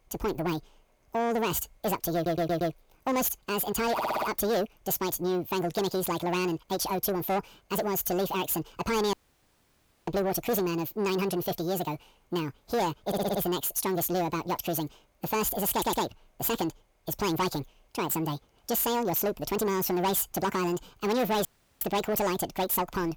to point the way. All the rest is up to you. Almost as entirely up to you, despite new fangled gimmickies like Loran and HO214, as it was to Leif Erikson, a pioneer blue-water cruising man of nine hundred and fifty years ago. Now, here is the next strongest lure about yacht cruising. The first is escape. The second is playing Viking. Try it some just sail your sloop the twenty miles from the race to Block Island, and when you have raised the breakwater light at Great Sulk Pond,